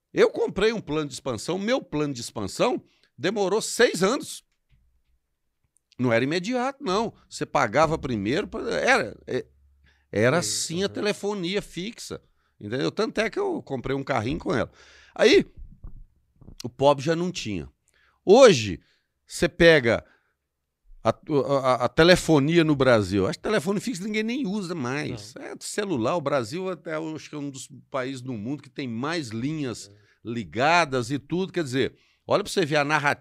Eu comprei um plano de expansão. Meu plano de expansão demorou seis anos. Não era imediato, não. Você pagava primeiro. Pra... Era, era e... assim uhum. a telefonia fixa. Entendeu? Tanto é que eu comprei um carrinho com ela. Aí, o pobre já não tinha. Hoje, você pega a, a, a, a telefonia no Brasil. Acho que telefone fixo ninguém nem usa mais. Não. É celular. O Brasil até é um dos países do mundo que tem mais linhas ligadas e tudo. Quer dizer, olha para você ver a